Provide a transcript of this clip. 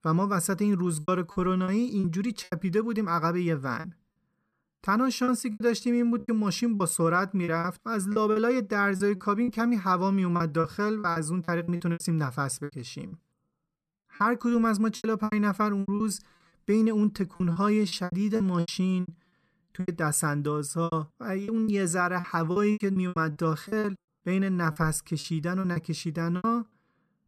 و ما وسط این روزگار کرونایی اینجوری چپیده بودیم عقب یه ون. تنها شانسی که داشتیم این بود که ماشین با سرعت میرفت و از لابلای درزای کابین کمی هوا می اومد داخل و از اون طریق میتونستیم نفس بکشیم. هر کدوم از ما 45 نفر اون روز بین اون تکونهای شدید ماشین توی دستاندازها و اون یه ذره هوایی که میومد داخل بین نفس کشیدن و نکشیدن ها